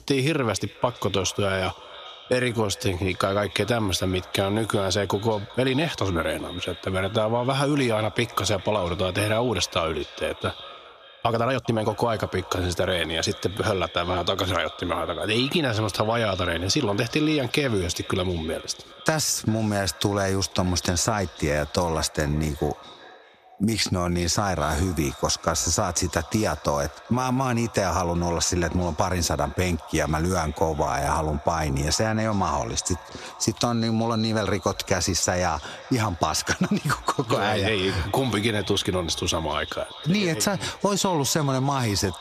hirveästi pakkotoistoja ja erikoistekniikkaa ja kaikkea tämmöistä, mitkä on nykyään se koko eli ehtosvereenaamisen, että vedetään vaan vähän yli aina pikkasen ja palaudutaan ja tehdään uudestaan ylitteitä. Pakataan rajoittimeen koko aika pikkasen sitä reeniä ja sitten höllätään vähän takaisin rajoittimeen vähän takaisin. Ei ikinä semmoista vajaata reeniä. Silloin tehtiin liian kevyesti kyllä mun mielestä. Tässä mun mielestä tulee just tuommoisten saittien ja tollaisten niinku miksi ne on niin sairaan hyviä, koska sä saat sitä tietoa, että mä, mä oon itse halunnut olla sille, että mulla on parin sadan penkkiä, mä lyön kovaa ja halun painia. Ja sehän ei ole mahdollista. Sitten on niin, mulla on nivelrikot käsissä ja ihan paskana niin koko ajan. Ei, ei, kumpikin ne tuskin onnistuu samaan aikaan. Et niin, että ois ollut semmoinen mahis,